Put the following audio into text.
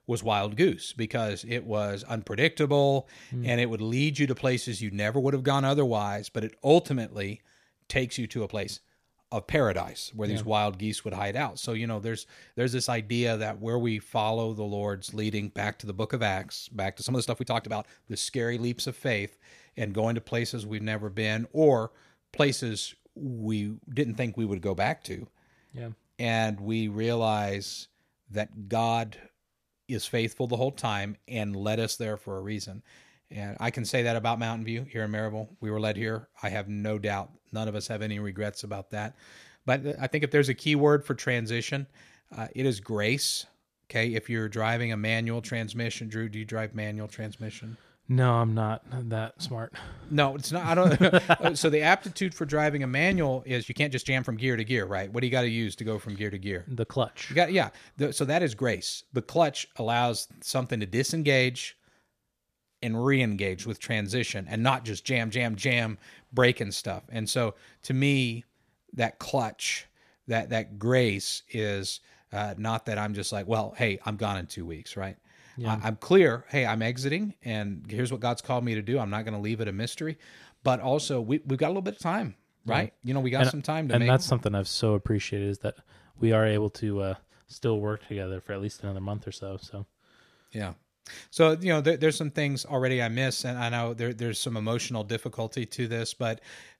was wild goose because it was unpredictable mm. and it would lead you to places you never would have gone otherwise but it ultimately takes you to a place of paradise where yeah. these wild geese would hide out so you know there's there's this idea that where we follow the lord's leading back to the book of acts back to some of the stuff we talked about the scary leaps of faith and going to places we've never been or places we didn't think we would go back to. Yeah. And we realize that God is faithful the whole time and led us there for a reason. And I can say that about Mountain View here in Maribel. We were led here. I have no doubt. None of us have any regrets about that. But I think if there's a key word for transition, uh, it is grace. Okay. If you're driving a manual transmission, Drew, do you drive manual transmission? no i'm not that smart no it's not i don't so the aptitude for driving a manual is you can't just jam from gear to gear right what do you got to use to go from gear to gear the clutch you got, yeah the, so that is grace the clutch allows something to disengage and re-engage with transition and not just jam jam jam breaking and stuff and so to me that clutch that that grace is uh, not that i'm just like well hey i'm gone in two weeks right yeah. I'm clear. Hey, I'm exiting, and here's what God's called me to do. I'm not going to leave it a mystery, but also we we've got a little bit of time, right? Yeah. You know, we got and, some time to. And make that's it. something I've so appreciated is that we are able to uh, still work together for at least another month or so. So, yeah. So you know, there, there's some things already I miss, and I know there, there's some emotional difficulty to this, but